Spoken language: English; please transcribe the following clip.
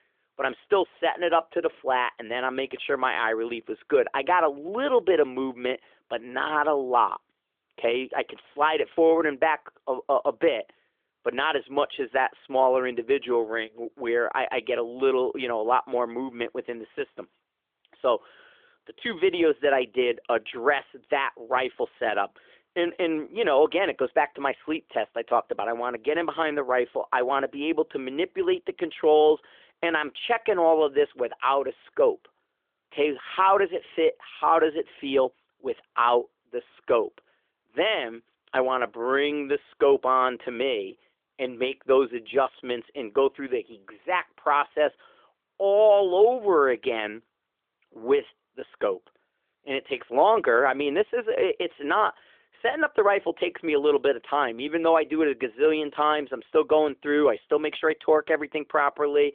but i'm still setting it up to the flat and then i'm making sure my eye relief is good i got a little bit of movement but not a lot okay i can slide it forward and back a, a, a bit but not as much as that smaller individual ring where i, I get a little you know a lot more movement within the system so the two videos that I did address that rifle setup and and you know again it goes back to my sleep test I talked about I want to get in behind the rifle I want to be able to manipulate the controls and I'm checking all of this without a scope. Okay, how does it fit? How does it feel without the scope? Then I want to bring the scope on to me and make those adjustments and go through the exact process all over again. With the scope. And it takes longer. I mean, this is, it's not, setting up the rifle takes me a little bit of time. Even though I do it a gazillion times, I'm still going through. I still make sure I torque everything properly.